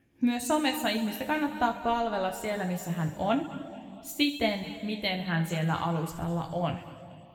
myös somessa ihmistä kannattaa palvella siellä, missä hän on, siten miten hän siellä alustalla on.